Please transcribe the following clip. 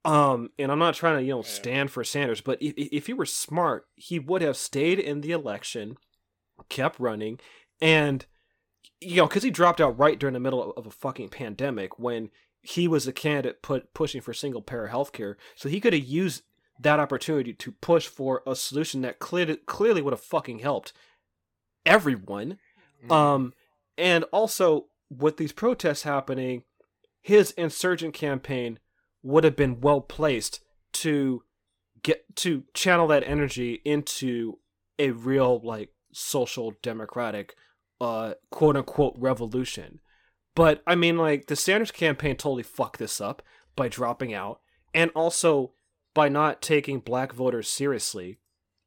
Um, and I'm not trying to you know stand for Sanders, but if if he were smart, he would have stayed in the election, kept running, and you know because he dropped out right during the middle of a fucking pandemic when he was a candidate put, pushing for single payer health care, so he could have used that opportunity to push for a solution that clear, clearly clearly would have fucking helped everyone. Mm-hmm. Um, and also with these protests happening, his insurgent campaign would have been well placed to get to channel that energy into a real like social democratic uh quote unquote revolution but i mean like the sanders campaign totally fucked this up by dropping out and also by not taking black voters seriously